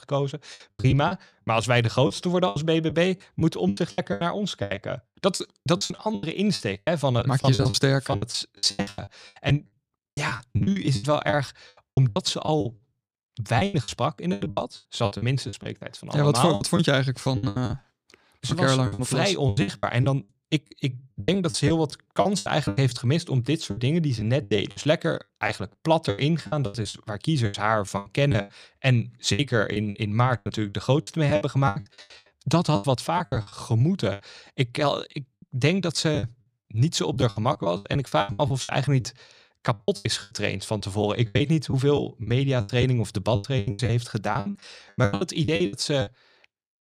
Prima. Maar als wij de grootste worden als BBB, moet om zich lekker naar ons kijken. Dat, dat is een andere insteek, hè, van, Maak van het sterk. van het zeggen. En ja, nu is het wel erg omdat ze al weinig sprak in het debat. Ze had de minste spreektijd van ja, allemaal. Wat, wat vond je eigenlijk van Makkelang uh, van de plas. Vrij onzichtbaar. En dan ik, ik denk dat ze heel wat kansen eigenlijk heeft gemist... om dit soort dingen die ze net deed. Dus lekker eigenlijk platter ingaan. Dat is waar kiezers haar van kennen. En zeker in, in maart natuurlijk de grootste mee hebben gemaakt. Dat had wat vaker gemoeten. Ik, ik denk dat ze niet zo op haar gemak was. En ik vraag me af of ze eigenlijk niet kapot is getraind van tevoren. Ik weet niet hoeveel mediatraining of debattraining ze heeft gedaan. Maar ik had het idee dat ze